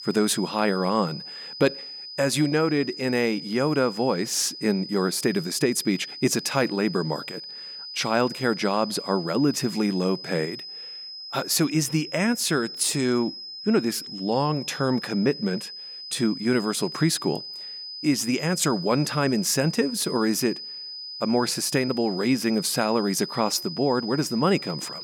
for those who hire on but as you noted in a yoda voice in your state of the state speech it's a tight labor market childcare jobs are relatively low paid uh, so is the answer to you know this long term commitment to universal preschool is the answer one time incentives or is it a more sustainable raising of salaries across the board where does the money come